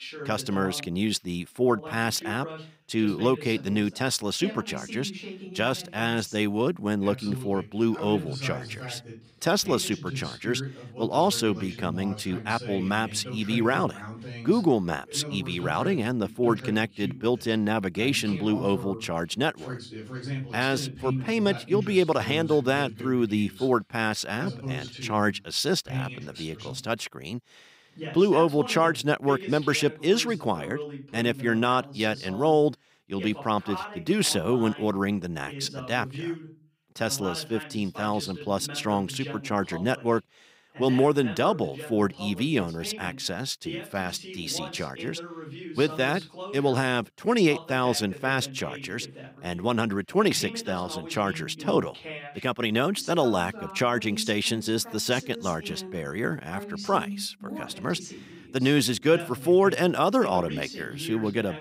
Customers can use the Ford Pass app to locate the new Tesla superchargers, just as they would when looking for Blue Oval chargers. Tesla superchargers will also be coming to Apple Maps EV Routing, Google Maps EV Routing, and the Ford Connected built in navigation Blue Oval Charge Network. As for payment, you'll be able to handle that through the Ford Pass app and Charge Assist app in the vehicle's touchscreen blue oval charge network membership is required and if you're not yet enrolled you'll be prompted to do so when ordering the nacs adapter tesla's 15000 plus strong supercharger network will more than double ford ev owners access to fast dc chargers with that it will have 28000 fast chargers and 126000 chargers total the company notes that a lack of charging stations is the second largest barrier after price for customers. The news is good for Ford and other automakers who will get a